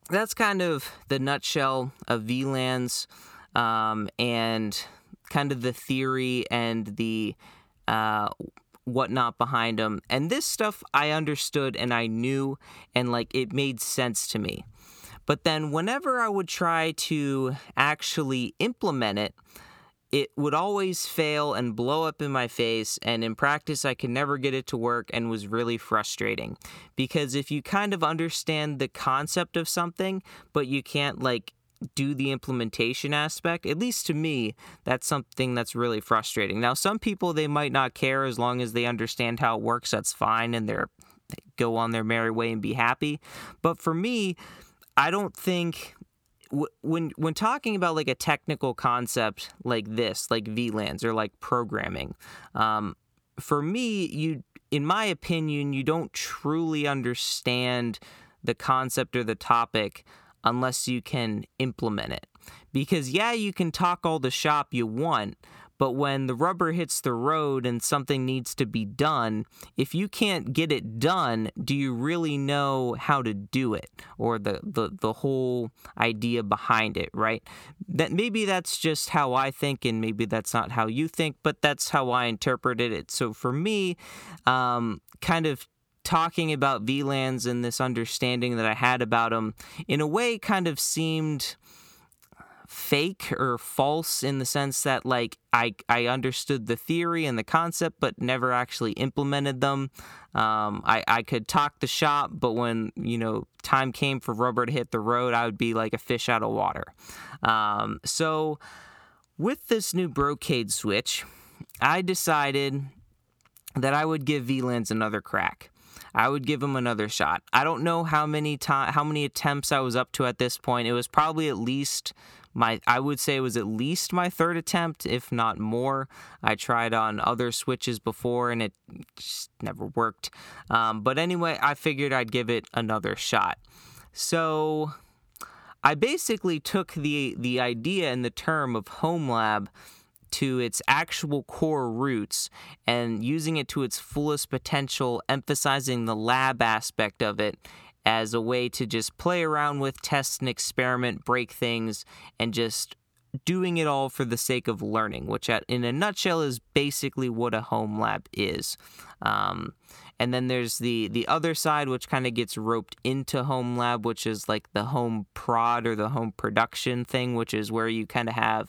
that's kind of the nutshell of VLANs um, and kind of the theory and the uh, whatnot behind them. And this stuff I understood and I knew, and like it made sense to me. But then, whenever I would try to actually implement it, it would always fail and blow up in my face. And in practice, I could never get it to work and was really frustrating. Because if you kind of understand the concept of something, but you can't like do the implementation aspect, at least to me, that's something that's really frustrating. Now, some people, they might not care as long as they understand how it works, that's fine and they're they go on their merry way and be happy. But for me, I don't think. When when talking about like a technical concept like this, like VLANs or like programming, um, for me, you in my opinion, you don't truly understand the concept or the topic unless you can implement it. Because yeah, you can talk all the shop you want but when the rubber hits the road and something needs to be done if you can't get it done do you really know how to do it or the, the, the whole idea behind it right that maybe that's just how i think and maybe that's not how you think but that's how i interpreted it so for me um, kind of talking about vlans and this understanding that i had about them in a way kind of seemed Fake or false in the sense that, like, I, I understood the theory and the concept, but never actually implemented them. Um, I, I could talk the shop, but when you know time came for rubber to hit the road, I would be like a fish out of water. Um, so, with this new brocade switch, I decided that I would give VLANs another crack. I would give them another shot. I don't know how many to- how many attempts I was up to at this point. It was probably at least. My, I would say it was at least my third attempt, if not more. I tried on other switches before and it just never worked. Um, but anyway, I figured I'd give it another shot. So I basically took the the idea and the term of HomeLab to its actual core roots and using it to its fullest potential, emphasizing the lab aspect of it. As a way to just play around with, test and experiment, break things, and just doing it all for the sake of learning, which in a nutshell is basically what a home lab is. Um, and then there's the the other side, which kind of gets roped into home lab, which is like the home prod or the home production thing, which is where you kind of